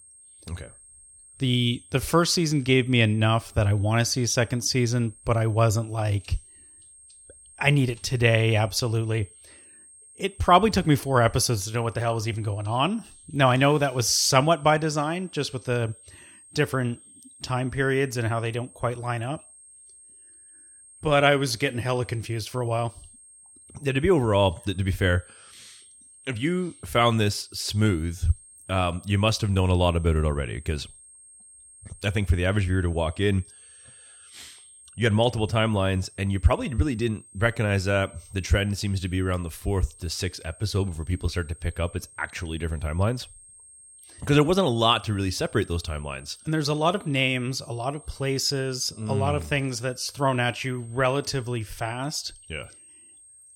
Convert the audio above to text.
okay the the first season gave me enough that i want to see a second season but i wasn't like i need it today absolutely it probably took me 4 episodes to know what the hell was even going on now i know that was somewhat by design just with the different time periods and how they don't quite line up but i was getting hella confused for a while yeah to be overall to be fair if you found this smooth um you must have known a lot about it already because i think for the average viewer to walk in you had multiple timelines and you probably really didn't recognize that the trend seems to be around the fourth to sixth episode before people start to pick up it's actually different timelines because there wasn't a lot to really separate those timelines, and there's a lot of names, a lot of places, mm. a lot of things that's thrown at you relatively fast. Yeah,